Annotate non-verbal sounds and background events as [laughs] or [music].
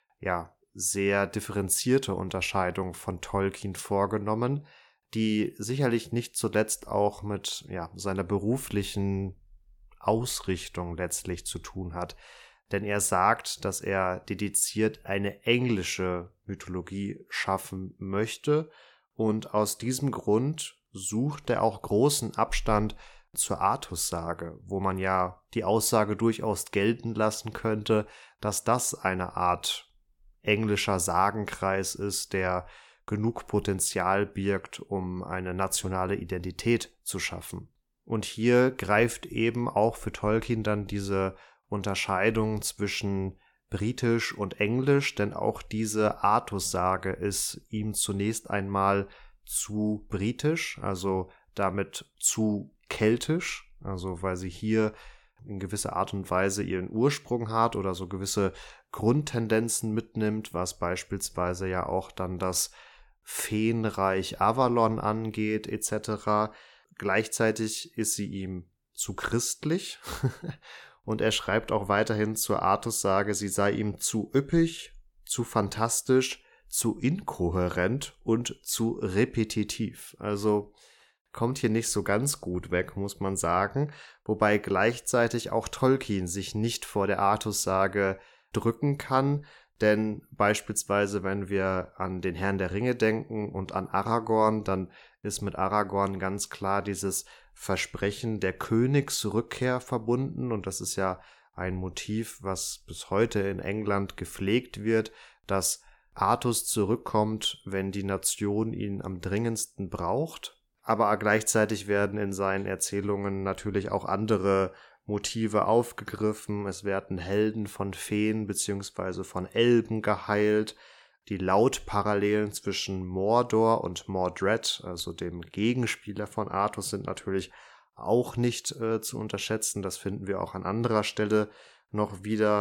ja, sehr differenzierte Unterscheidung von Tolkien vorgenommen, die sicherlich nicht zuletzt auch mit ja, seiner beruflichen Ausrichtung letztlich zu tun hat. Denn er sagt, dass er dediziert eine englische Mythologie schaffen möchte. Und aus diesem Grund. Sucht er auch großen Abstand zur Artussage, wo man ja die Aussage durchaus gelten lassen könnte, dass das eine Art englischer Sagenkreis ist, der genug Potenzial birgt, um eine nationale Identität zu schaffen. Und hier greift eben auch für Tolkien dann diese Unterscheidung zwischen britisch und englisch, denn auch diese Artussage ist ihm zunächst einmal zu britisch, also damit zu keltisch, also weil sie hier in gewisser Art und Weise ihren Ursprung hat oder so gewisse Grundtendenzen mitnimmt, was beispielsweise ja auch dann das Feenreich Avalon angeht, etc. Gleichzeitig ist sie ihm zu christlich [laughs] und er schreibt auch weiterhin zur Artussage, sie sei ihm zu üppig, zu fantastisch zu inkohärent und zu repetitiv. Also kommt hier nicht so ganz gut weg, muss man sagen. Wobei gleichzeitig auch Tolkien sich nicht vor der Artussage drücken kann, denn beispielsweise, wenn wir an den Herrn der Ringe denken und an Aragorn, dann ist mit Aragorn ganz klar dieses Versprechen der Königsrückkehr verbunden und das ist ja ein Motiv, was bis heute in England gepflegt wird, dass Artus zurückkommt, wenn die Nation ihn am dringendsten braucht. Aber gleichzeitig werden in seinen Erzählungen natürlich auch andere Motive aufgegriffen. Es werden Helden von Feen bzw. von Elben geheilt. Die Lautparallelen zwischen Mordor und Mordred, also dem Gegenspieler von Artus sind natürlich auch nicht äh, zu unterschätzen. Das finden wir auch an anderer Stelle noch wieder,